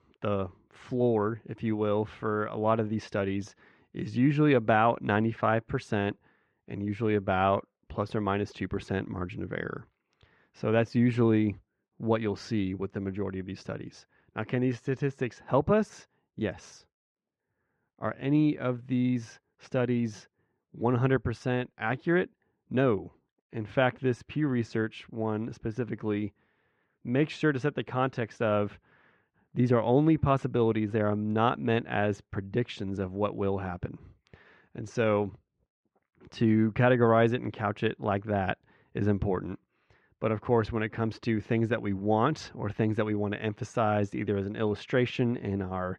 the floor, if you will, for a lot of these studies is usually about ninety five percent and usually about plus or minus minus two percent margin of error, so that's usually. What you'll see with the majority of these studies. Now, can these statistics help us? Yes. Are any of these studies 100% accurate? No. In fact, this Pew Research one specifically makes sure to set the context of these are only possibilities, they are not meant as predictions of what will happen. And so to categorize it and couch it like that is important. But of course, when it comes to things that we want or things that we want to emphasize, either as an illustration in our